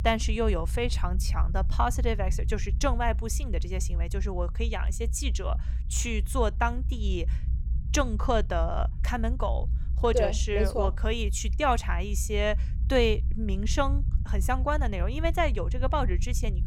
但是又有非常强的 positive e x e r e 就是正外部性的这些行为，就是我可以养一些记者去做当地。政客的看门狗，或者是我可以去调查一些对民生很相关的内容。因为在有这个报纸之前，你